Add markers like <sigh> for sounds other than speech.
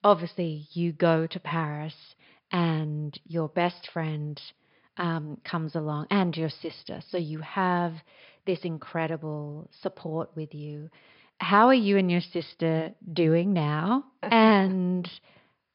Obviously, you go to Paris, and your best friend um, comes along, and your sister. So you have this incredible support with you. How are you and your sister doing now? <laughs> and